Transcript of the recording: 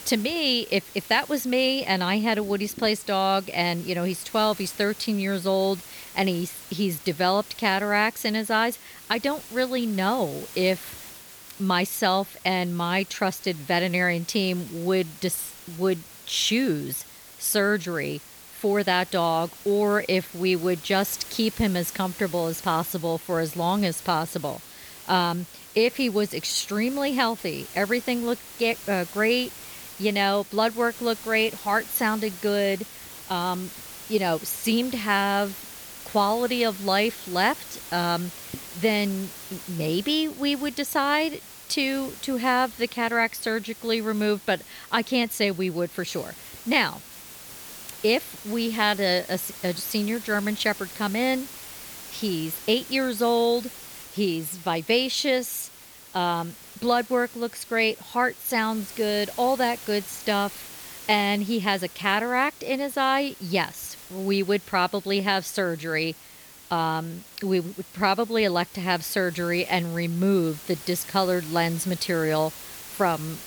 to me, if if that was me and I had a Woody's Place dog, and you know, he's twelve, he's thirteen years old, and he's he's developed cataracts in his eyes, I don't really know if myself and my trusted veterinarian team would dis- would choose surgery for that dog or if we would just keep him as comfortable as possible for as long as possible. Um, if he was extremely healthy, everything looked get, uh, great, you know, blood work looked great, heart sounded good um, you know seemed to have quality of life left um, then maybe we would decide to to have the cataract surgically removed but I can't say we would for sure now if we had a, a, a senior german shepherd come in he's eight years old he's vivacious um, blood work looks great heart sounds good all that good stuff and he has a cataract in his eye yes we would probably have surgery um, we would probably elect to have surgery and remove the discolored lens material from